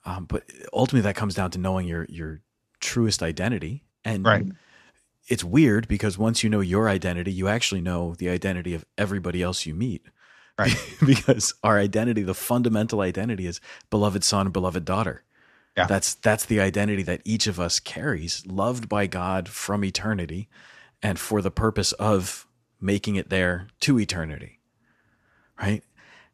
but ultimately, that comes down to knowing your, your truest identity. And right. it's weird because once you know your identity, you actually know the identity of everybody else you meet right because our identity the fundamental identity is beloved son and beloved daughter yeah. that's that's the identity that each of us carries loved by god from eternity and for the purpose of making it there to eternity right